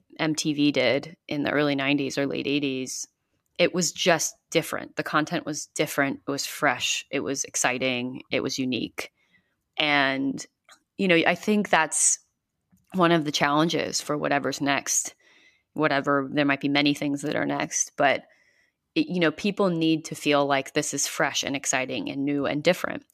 MTV did in the early 90s or late 80s. It was just different. The content was different. It was fresh. It was exciting. It was unique. And, you know, I think that's one of the challenges for whatever's next. Whatever, there might be many things that are next, but, it, you know, people need to feel like this is fresh and exciting and new and different.